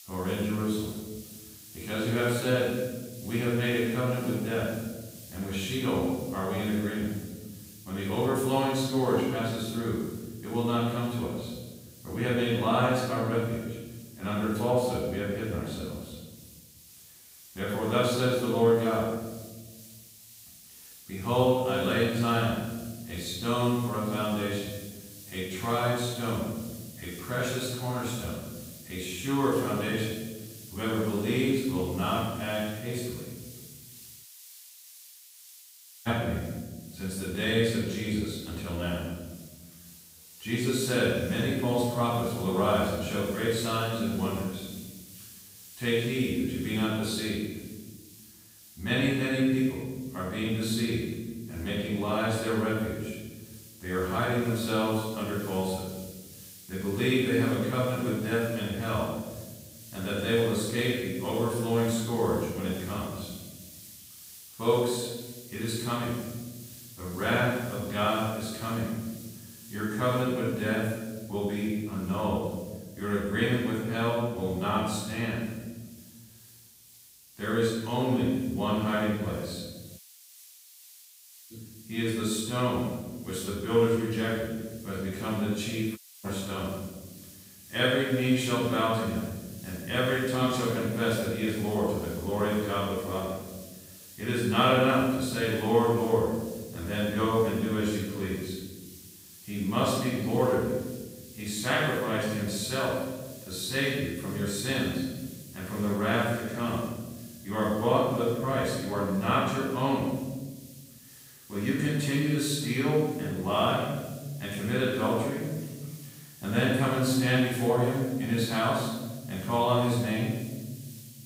who are in Jerusalem. Because you have said, We have made a covenant with death, and with Sheol are we in agreement. When the overflowing scourge passes through, it will not come to us, for we have made lies our refuge, and under falsehood we have hidden ourselves. Therefore, thus says the Lord God Behold, I lay in Zion a stone for a foundation. A tried stone, a precious cornerstone, a sure foundation. Whoever believes will not act hastily. happening since the days of Jesus until now. Jesus said, Many false prophets will arise and show great signs and wonders. Take heed that you be not deceived. Many, many people are being deceived and making lies their refuge. They are hiding themselves under falsehood. They believe they have a covenant with death and hell and that they will escape the overflowing scourge when it comes. Folks, it is coming. The wrath of God is coming. Your covenant with death will be annulled. Your agreement with hell will not stand. There is only one hiding place He is the stone. Which the builders rejected, who has become the chief cornerstone. Every knee shall bow to him, and every tongue shall confess that he is Lord to the glory of God the Father. It is not enough to say, Lord, Lord, and then go and do as you please. He must be Lord of you. He sacrificed himself to save you from your sins and from the wrath to come. You are bought with a price, you are not your own. Will you continue to steal and lie and commit adultery and then come and stand before him in his house and call on his name?